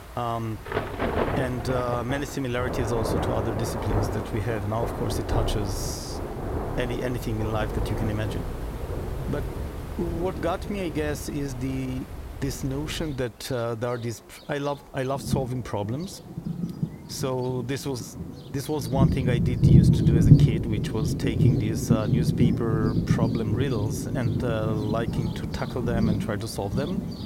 and uh, many similarities also to other disciplines that we have. Now, of course, it touches any, anything in life that you can imagine. But what got me, I guess, is the, this notion that uh, there are these I love, I love solving problems. So this was this was one thing I did used to do as a kid, which was taking these uh, newspaper problem riddles and uh, liking to tackle them and try to solve them.